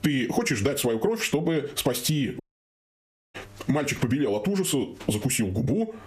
ты хочешь дать свою кровь, чтобы спасти Мальчик побелел от ужаса, Закусил губу,